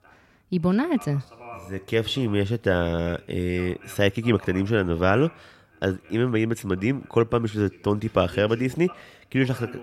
היא בונה את זה. זה כיף שאם יש את הסייקיקים הקטנים של הנבל, אז אם הם באים בצמדים, כל פעם יש לזה טון טיפה אחר בדיסני, כאילו יש לך